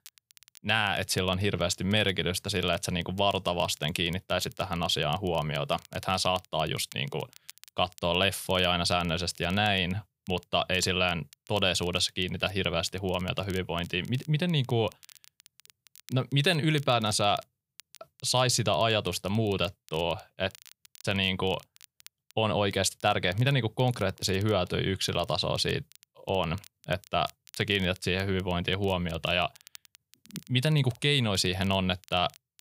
näe, että sillä on hirveästi merkitystä sillä, että se niin vartavasten kiinnittäisi tähän asiaan huomiota, että hän saattaa just niin kuin katsoa leffoja aina säännöllisesti ja näin, mutta ei sillään todellisuudessa kiinnitä hirveästi huomiota hyvinvointiin. Miten, ylipäänsä niin no, ylipäätään sä sais sitä ajatusta muutettua, että se niin kuin, on oikeasti tärkeä? Miten niin kuin, konkreettisia hyötyjä yksilötasoa siitä on, että sä kiinnität siihen hyvinvointiin huomiota ja mitä niin keinoja siihen on, että